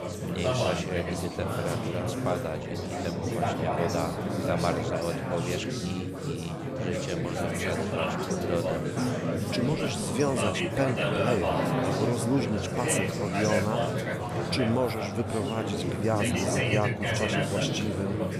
zmniejsza się, gdy temperatura spada. Dzięki temu właśnie woda zamarza od powierzchni i życie może przetrwać pod lodem. Czy możesz związać pęk Plejad albo rozluźnić pasek Oriona? Czy możesz wyprowadzić gwiazdy z Zodiaku w czasie właściwym